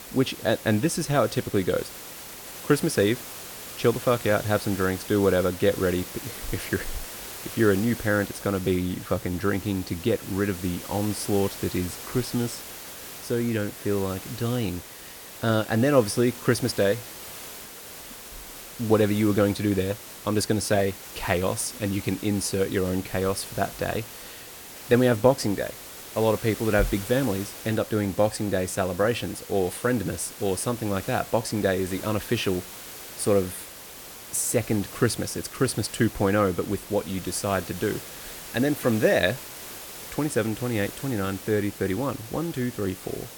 which and this is how it typically goes: Christmas Eve, chill the fuck out, have some drinks, do whatever, get ready. If you're if you're a new parent, it's going to be fucking drinking to get rid of the onslaught that is Christmas, so you don't feel like dying. Uh, and then, obviously, Christmas Day, whatever you were going to do there. I'm just going to say chaos, and you can insert your own chaos for that day. Then we have Boxing Day. A lot of people that have big families end up doing Boxing Day celebrations or friendmas or something like that. Boxing Day is the unofficial sort of second Christmas. It's Christmas 2.0, but with what you decide to do. And then from there 27, 28, 29, 30, 31, 1, 2, 3,